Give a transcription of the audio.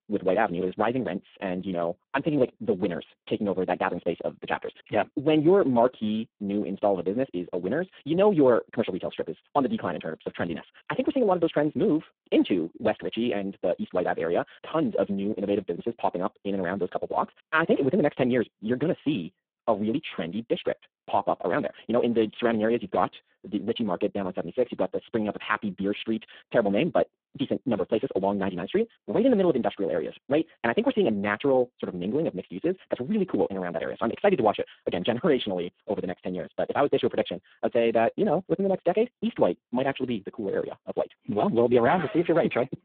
with White Avenue is rising rents, and you know I'm thinking like the winners taking over that gathering space of the chapters. Yeah, when your marquee. New install of a business is a winner's. You know, your commercial retail strip is on the decline in terms of trendiness. I think we're seeing a lot of those trends move into West Ritchie and the East White Ave area. Tons of new innovative businesses popping up in and around those couple blocks. I think within the next 10 years, you're going to see a really trendy district pop up around there. You know, in the surrounding areas, you've got The Richie Market down on 76. You've got the springing up of Happy Beer Street, terrible name, but decent number of places along 99th Street, right in the middle of industrial areas, right? And I think we're seeing a natural sort of mingling of mixed uses that's really cool in around that area. So I'm excited to watch it again generationally over the next 10 years. But if I was to issue a prediction, I would say that, you know, within the next decade, East White might actually be the cooler area of White. Well, we'll be around to see if you're right, Troy.